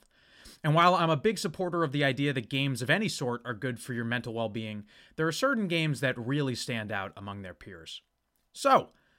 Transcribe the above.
And while I'm a big supporter of the idea that games of any sort are good for your mental well being, there are certain games that really stand out among their peers. So,